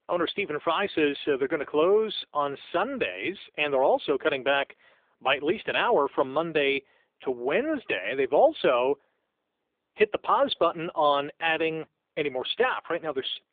Owner Stephen Fry says uh, they're going to close on Sundays, and they're also cutting back by at least an hour from Monday to Wednesday. They've also hit the pause button on adding any more staff. Right now, there's